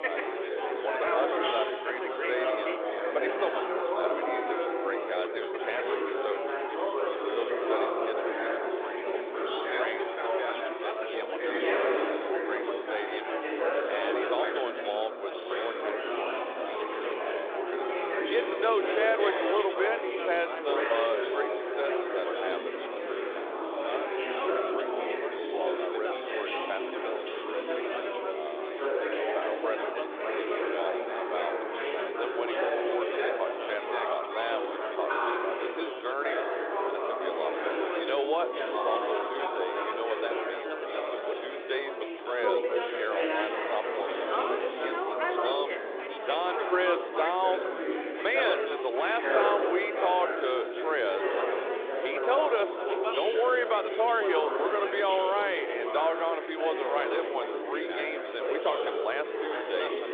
Uh, he's one of the ushers out at Granger Stadium, and but he's so much more than that. I mean, he's just a great guy. His name is Chadwick Stokes. He's a social studies and history teacher at Frank Middle School in Lagrange. Again, one of the coolest ushers at Granger Stadium, and he's also involved with the Lenore County Historic Society. So uh, we're gonna get to know Chadwick a little bit. He's had some uh, great successes that have happened uh, at uh, Frank Middle School. I, I read a story that Patrick Holmes had written. Uh, a, a press release that he had put out about uh, them winning some awards. We're going to talk to Chadwick about that. We're going to talk to him about just his journey. That's going to be a lot of fun. But you know what? It's also Tuesday. You know what that means. It's Tuesdays with Trez, with Carolina sophomore forward and Kinston alum, Don Trez Stiles. Man, since the last time we talked to Trez, he told us. Don't worry about the Tar Heels. We're going to be all right. And doggone if he wasn't right, they've won three games since we talked to him last Tuesday,